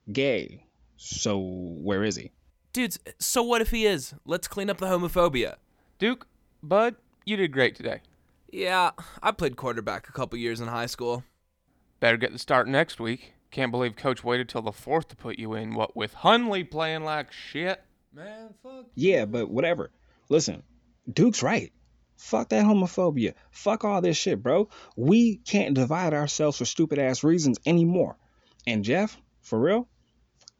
gay, so where is he, Dudes, So what if he is? Let's clean up the homophobia. Duke, bud, you did great today. Yeah, I played quarterback a couple years in high school. Better get the start next week. Can't believe Coach waited till the fourth to put you in. What with Hunley playing like shit? Man, fuck. You. Yeah, but whatever. Listen, Duke's right. Fuck that homophobia. Fuck all this shit, bro. We can't divide ourselves for stupid ass reasons anymore. And Jeff, for real?